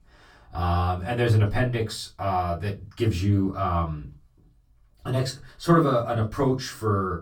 um, and there's an appendix uh, that gives you. Um, Next, sort of a, an approach for